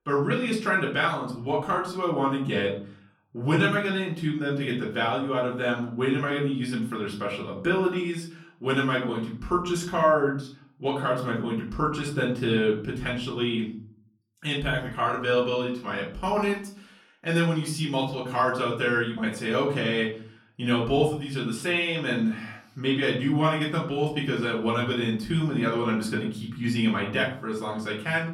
But really is trying to balance what cards do I want to get? When am I going to entomb them to get the value out of them? When am I going to use them for their special abilities? When am I going to purchase cards? What cards am I going to purchase then to potentially impact the card availability to my opponent? And then when you see multiple cards out there, you might say, okay, you know, both of these are the same. And Maybe I do want to get them both because of one I'm going to entomb and the other one I'm just going to keep using in my deck for as long as I can.